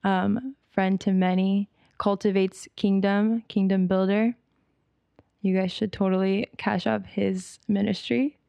um, friend to many, cultivates kingdom, kingdom builder. You guys should totally cash up his ministry,